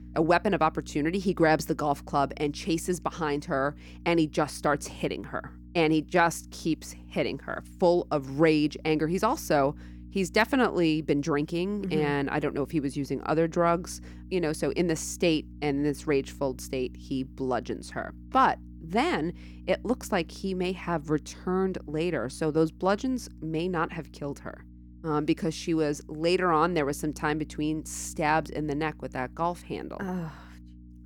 a weapon of opportunity, he grabs the golf club and chases behind her and he just starts hitting her. And he just keeps hitting her, full of rage, anger. He's also, he's definitely been drinking, mm-hmm. and I don't know if he was using other drugs, you know. So in this state and this ragefold state, he bludgeons her. But then it looks like he may have returned later. So those bludgeons may not have killed her. Um, because she was later on. There was some time between stabbed in the neck with that golf handle. Ugh.